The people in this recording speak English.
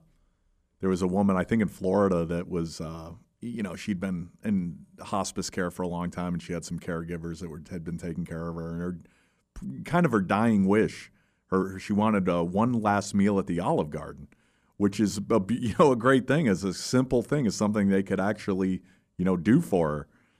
there was a woman, I think in Florida that was, uh, you know, she'd been in hospice care for a long time, and she had some caregivers that were, had been taking care of her and her kind of her dying wish. Or she wanted uh, one last meal at the Olive Garden, which is a, you know a great thing. As a simple thing, as something they could actually you know do for her.